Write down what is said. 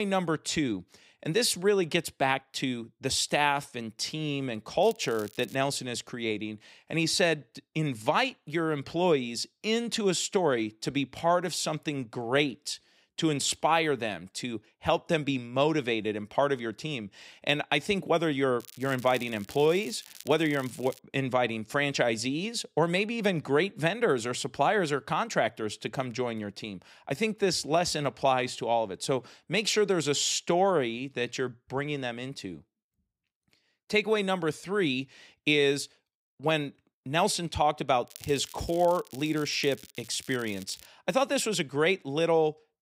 number two, and this really gets back to the staff and team and culture that Nelson is creating. And he said invite your employees into a story to be part of something great to inspire them to help them be motivated and part of your team. And I think whether you're you're inviting employees, whether you're inv- inviting franchisees or maybe even great vendors or suppliers or contractors to come join your team. I think this lesson applies to all of it. So make sure there's a story that you're bringing them into. Takeaway number 3 is when Nelson talked about his core leadership experience. I thought this was a great little